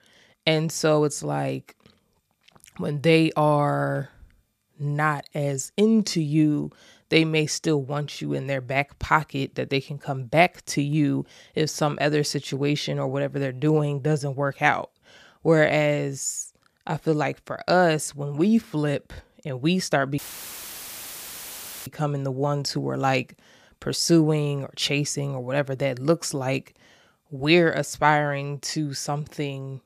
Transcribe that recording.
And so, it's like when they are not as into you, they may still want you in their back pocket that they can come back to you if some other situation or whatever they're doing doesn't work out. Whereas, I feel like for us, when we flip. And we start becoming the ones who are like pursuing or chasing or whatever that looks like. We're aspiring to something